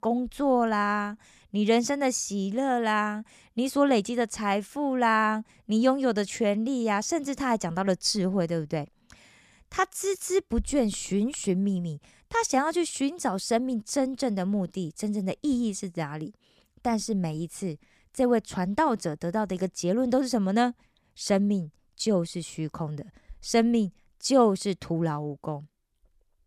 工作啦，你人生的喜乐啦，你所累积的财富啦，你拥有的权利呀、啊，甚至他还讲到了智慧，对不对？他孜孜不倦，寻寻觅觅，他想要去寻找生命真正的目的，真正的意义是在哪里？但是每一次，这位传道者得到的一个结论都是什么呢？生命就是虚空的，生命。就是徒劳无功